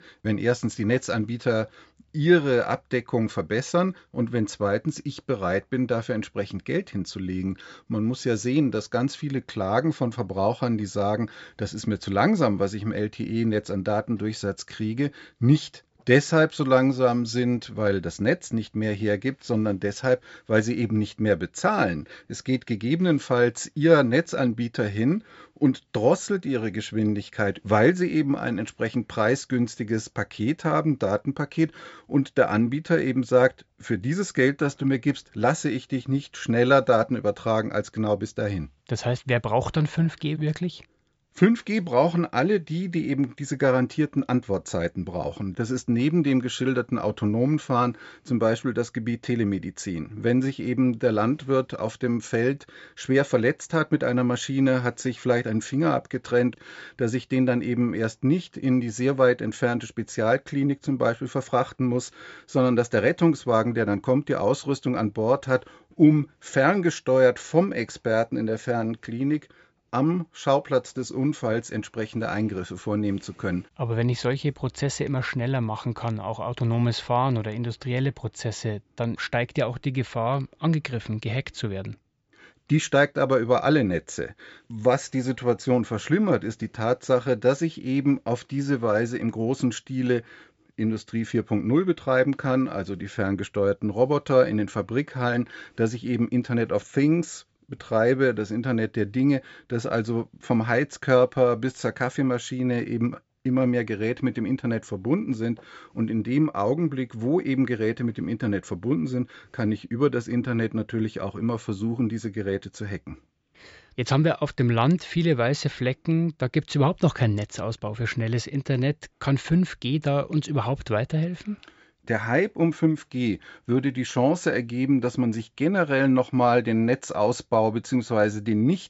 wenn erstens die Netzanbieter ihre Abdeckung verbessern und wenn zweitens ich bereit bin, dafür entsprechend Geld hinzulegen. Man muss ja sehen, dass ganz viele Klagen von Verbrauchern, die sagen, das ist mir zu langsam, was ich im LTE-Netz an Datendurchsatz kriege, nicht. Deshalb so langsam sind, weil das Netz nicht mehr hergibt, sondern deshalb, weil sie eben nicht mehr bezahlen. Es geht gegebenenfalls Ihr Netzanbieter hin und drosselt Ihre Geschwindigkeit, weil Sie eben ein entsprechend preisgünstiges Paket haben, Datenpaket. Und der Anbieter eben sagt: Für dieses Geld, das du mir gibst, lasse ich dich nicht schneller Daten übertragen als genau bis dahin. Das heißt, wer braucht dann 5G wirklich? 5G brauchen alle die, die eben diese garantierten Antwortzeiten brauchen. Das ist neben dem geschilderten autonomen Fahren, zum Beispiel das Gebiet Telemedizin. Wenn sich eben der Landwirt auf dem Feld schwer verletzt hat mit einer Maschine, hat sich vielleicht ein Finger abgetrennt, dass ich den dann eben erst nicht in die sehr weit entfernte Spezialklinik zum Beispiel verfrachten muss, sondern dass der Rettungswagen, der dann kommt, die Ausrüstung an Bord hat, um ferngesteuert vom Experten in der fernen Klinik am Schauplatz des Unfalls entsprechende Eingriffe vornehmen zu können. Aber wenn ich solche Prozesse immer schneller machen kann, auch autonomes Fahren oder industrielle Prozesse, dann steigt ja auch die Gefahr, angegriffen, gehackt zu werden. Die steigt aber über alle Netze. Was die Situation verschlimmert, ist die Tatsache, dass ich eben auf diese Weise im großen Stile Industrie 4.0 betreiben kann, also die ferngesteuerten Roboter in den Fabrikhallen, dass ich eben Internet of Things, Betreibe das Internet der Dinge, dass also vom Heizkörper bis zur Kaffeemaschine eben immer mehr Geräte mit dem Internet verbunden sind. Und in dem Augenblick, wo eben Geräte mit dem Internet verbunden sind, kann ich über das Internet natürlich auch immer versuchen, diese Geräte zu hacken. Jetzt haben wir auf dem Land viele weiße Flecken. Da gibt es überhaupt noch keinen Netzausbau für schnelles Internet. Kann 5G da uns überhaupt weiterhelfen? Der Hype um 5G würde die Chance ergeben, dass man sich generell nochmal den Netzausbau bzw. den